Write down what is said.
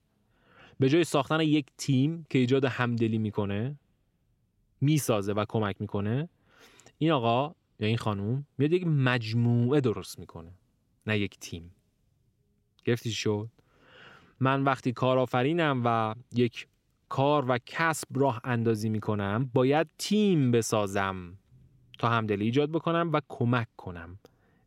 به جای ساختن یک تیم که ایجاد همدلی میکنه میسازه و کمک میکنه این آقا یا این خانوم میاد یک مجموعه درست میکنه نه یک تیم گرفتی شد من وقتی کارآفرینم و یک کار و کسب راه اندازی می کنم باید تیم بسازم تا همدلی ایجاد بکنم و کمک کنم